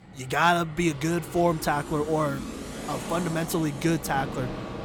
you gotta be a good form tackler or a fundamentally good tackler